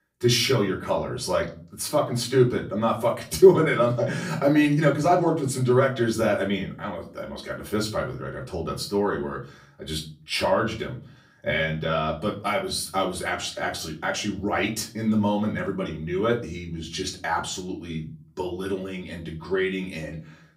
to show your colors like it's fucking stupid i'm not fucking doing it i'm like, i mean you know because i've worked with some directors that i mean i almost, I almost got in a fist fight with a director i've told that story where i just charged him and uh, but i was i was actually, actually actually right in the moment and everybody knew it he was just absolutely belittling and degrading and